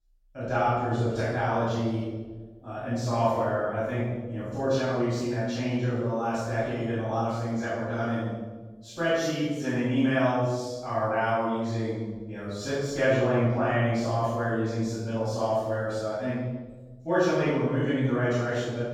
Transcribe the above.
adopters of technology uh, and software. I think you know fortunately we've seen that change over the last decade and a lot of things that were done in spreadsheets and in emails are now using, you know, sit- scheduling, planning software, using submittal software. So I think fortunately we're moving in the right direction, but